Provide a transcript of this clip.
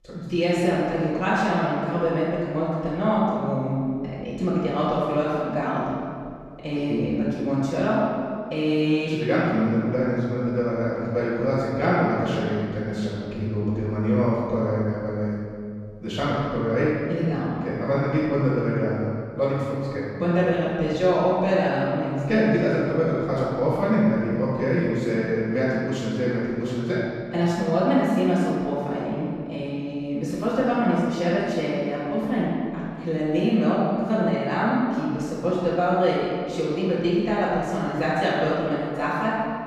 DS זה המותג יוקרה שלנו, נמכר באמת בכמות קטנות, הוא... הייתי מגדירה אותו אפילו לוונגרד, בכיוון שלו. שזה גם תחומים, אולי זמן לדבר על רכבי היוקרה, זה גם נורא קשה להיכנס שם, כאילו, בגרמניות וכל האלה, אבל זה שם, לקטגוריה ההיא. לגמרי. כן, אבל נגיד בוא נדבר רגע, לא לקפוץ, כן. בוא נדבר על פז'ו, אופל, על המיינסטרנט. כן, נגיד, אז את אומרת, את חושבת פרופיינינג, להגיד, אוקיי, אם זה מהטיפ אנחנו מאוד מנסים לעשות פרופיילינג. Eh, בסופו של דבר אני חושבת שהפרופיילינג הכללי מאוד כבר נעלם, כי בסופו של דבר eh, כשעובדים בדיגיטל, הפרסונליזציה הרבה יותר מנצחת,